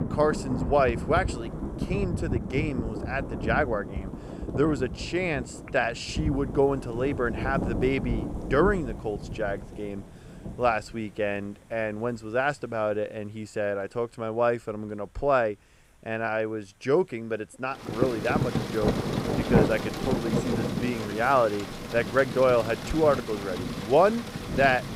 Carson's wife, who actually came to the game and was at the Jaguar game, there was a chance that she would go into labor and have the baby during the Colts Jags game last weekend and Wentz was asked about it and he said, I talked to my wife and I'm gonna play and I was joking, but it's not really that much of a joke because I could totally see this being reality that Greg Doyle had two articles ready. One, that